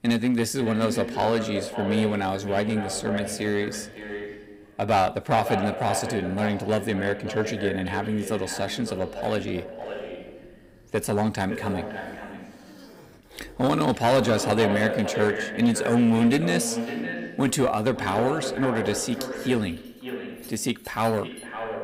And I think this is one of those apologies for me when I was writing the sermon series about the prophet and the prostitute and learning to love the American church again and having these little sessions of apology that's a long time coming. I want to apologize how the American church, in its own woundedness, went to other powers in order to seek healing, to seek power,